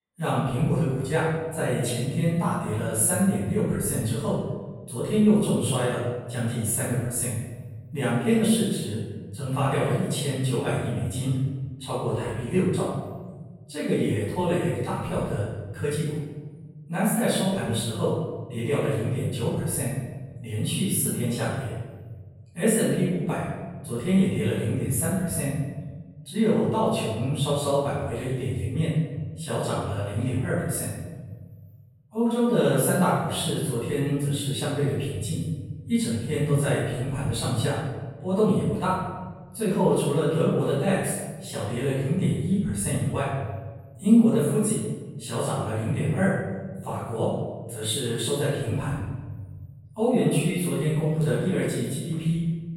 ，让苹果的股价在前天大跌了三点六 percent 之后，昨天又重摔了将近三个 percent，两天的市值蒸发掉了一千九百亿美金，超过台币六兆，这个也拖累了一大票的科技股。南斯代收盘的时候跌掉了零点九 percent，连续四天下跌。S n P 五百。昨天也跌了零点三 percent，只有道琼稍稍挽回了一点颜面，小涨了零点二 percent。欧洲的三大股市昨天则是相对的平静，一整天都在平盘的上下，波动也不大。最后，除了德国的 DAX 小跌了零点一 percent 以外，英国的 f u z i 小涨了零点二，法国则是收在平盘。欧元区昨天公布的第二季 GDP。